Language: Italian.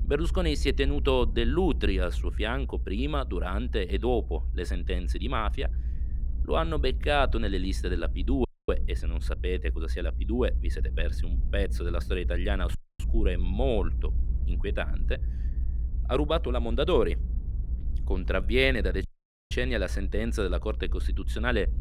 Berlusconi si è tenuto dell'Utri al suo fianco prima, durante e dopo le sentenze di mafia, lo hanno beccato nelle liste della P2. E se non sapete cosa sia la P2, vi siete persi un pezzo della storia italiana oscura e molto inquietante. Ha rubato la Mondadori. Contravviene da decenni alla sentenza della Corte Costituzionale